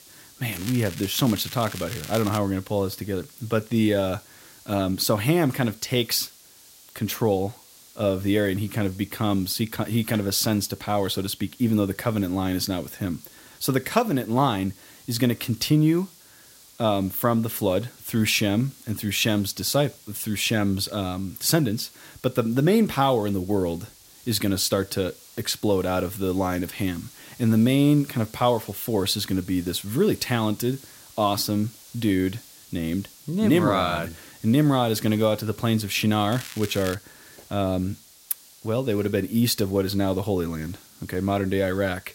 man we have there's so much to talk about here i don't know how we're going to pull this together but the uh, um, so ham kind of takes control of the area and he kind of becomes he, he kind of ascends to power so to speak even though the covenant line is not with him so the covenant line is going to continue um, from the flood through shem and through shem's through Shem's um, descendants but the the main power in the world is going to start to explode out of the line of ham and the main kind of powerful force is going to be this really talented awesome dude named nimrod, nimrod. and nimrod is going to go out to the plains of shinar which are um, well they would have been east of what is now the holy land okay modern day iraq